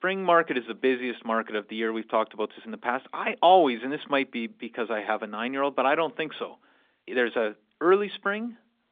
market is the busiest market of the year. We've talked about this in the past. I always, and this might be because I have a nine-year-old, but I don't think so. There's a early spring